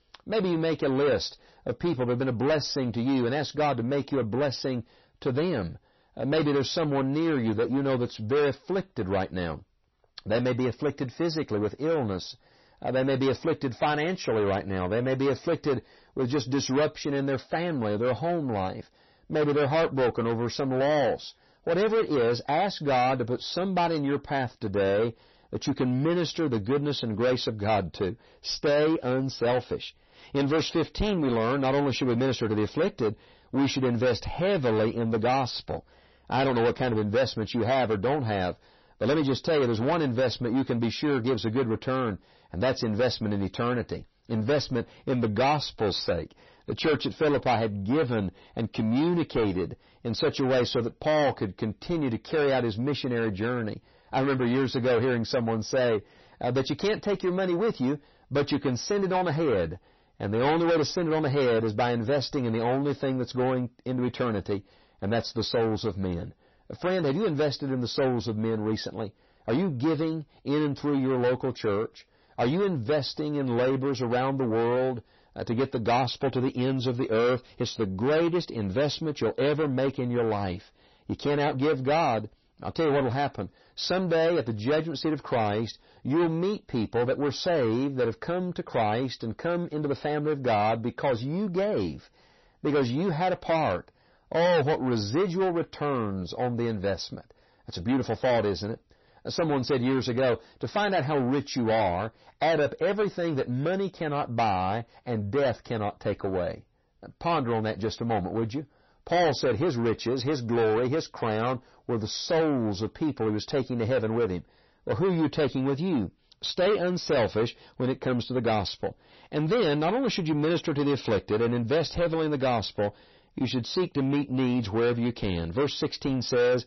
maybe you make a list of people that have been a blessing to you and ask god to make you a blessing to them uh, maybe there's someone near you that you know that's very afflicted right now they may be afflicted physically with illness uh, they may be afflicted financially right now they may be afflicted with just disruption in their family or their home life Maybe they're heartbroken over some loss. Whatever it is, ask God to put somebody in your path today that you can minister the goodness and grace of God to. Stay unselfish. In verse 15, we learn not only should we minister to the afflicted, we should invest heavily in the gospel. I don't know what kind of investments you have or don't have, but let me just tell you there's one investment you can be sure gives a good return, and that's investment in eternity, investment in the gospel's sake. The church at Philippi had given and communicated in such a way so that Paul could continue to carry out his missionary journey. I remember years ago hearing someone say uh, that you can't take your money with you, but you can send it on ahead. And the only way to send it on ahead is by investing in the only thing that's going into eternity, and that's the souls of men. A friend, have you invested in the souls of men recently? Are you giving in and through your local church? Are you investing in labors around the world? To get the gospel to the ends of the earth. It's the greatest investment you'll ever make in your life. You can't outgive God. I'll tell you what will happen. Someday at the judgment seat of Christ, you'll meet people that were saved that have come to Christ and come into the family of God because you gave, because you had a part. Oh, what residual returns on the investment. That's a beautiful thought, isn't it? Someone said years ago, to find out how rich you are, add up everything that money cannot buy and death cannot take away. Ponder on that just a moment, would you? Paul said his riches, his glory, his crown were the souls of people he was taking to heaven with him. Or who are you taking with you? Stay unselfish when it comes to the gospel. And then, not only should you minister to the afflicted and invest heavily in the gospel, you should seek to meet needs wherever you can. Verse 16 says,